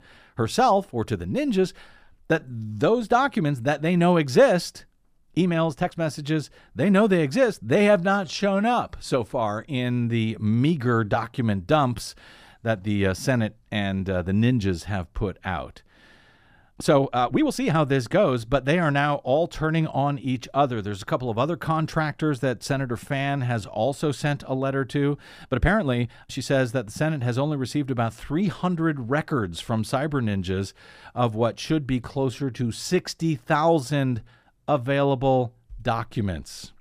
herself or to the ninjas. That those documents that they know exist, emails, text messages, they know they exist, they have not shown up so far in the meager document dumps that the uh, Senate and uh, the ninjas have put out. So uh, we will see how this goes, but they are now all turning on each other. There's a couple of other contractors that Senator Fan has also sent a letter to, but apparently she says that the Senate has only received about 300 records from Cyber Ninjas of what should be closer to 60,000 available documents.